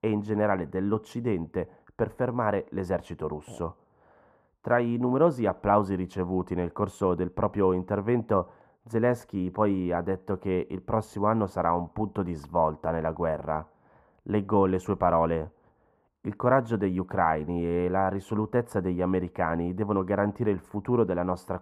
e in generale dell'Occidente per fermare l'esercito russo. Tra i numerosi applausi ricevuti nel corso del proprio intervento, Zelensky poi ha detto che il prossimo anno sarà un punto di svolta nella guerra. Leggo le sue parole. Il coraggio degli ucraini e la risolutezza degli americani devono garantire il futuro della nostra